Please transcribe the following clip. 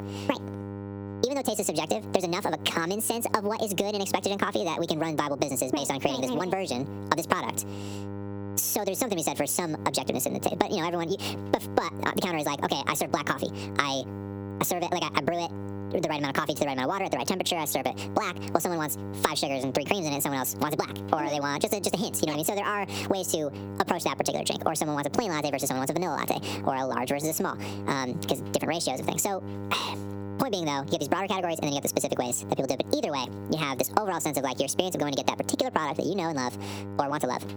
right? Even though taste is subjective, there's enough of a common sense of what is good and expected in coffee that we can run viable businesses right. based on creating right, this right, right, one right. version. Of this product, so there's something to be said for some objectiveness in the taste, But you know, everyone you, but but the counter is like, okay, I serve black coffee, I I serve it like I, I brew it, the right amount of coffee to the right amount of water at the right temperature. I serve it black. Well, someone wants five sugars and three creams in it, and someone else wants it black, or mm-hmm. they want just a just a hint. You know yeah. what I mean? So there are ways to. Approach that particular drink, or someone wants a plain latte versus someone wants a vanilla latte, or a large versus a small, because um, different ratios of things. So, point being though, you get these broader categories and then you get the specific ways that people do it. But either way, you have this overall sense of like your experience of going to get that particular product that you know and love or want to love